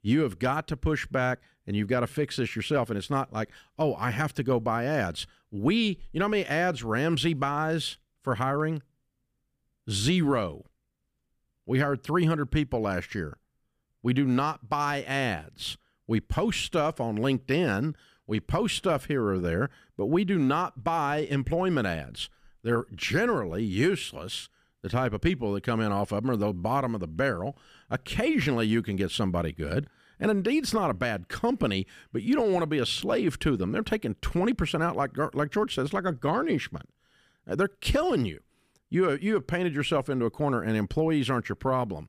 You have got to push back and you've got to fix this yourself. And it's not like, oh, I have to go buy ads. We, you know how many ads Ramsey buys for hiring? Zero. We hired 300 people last year. We do not buy ads. We post stuff on LinkedIn. We post stuff here or there, but we do not buy employment ads. They're generally useless. The type of people that come in off of them are the bottom of the barrel. Occasionally, you can get somebody good, and indeed, it's not a bad company. But you don't want to be a slave to them. They're taking 20% out, like like George says, like a garnishment. They're killing you. You you have painted yourself into a corner, and employees aren't your problem.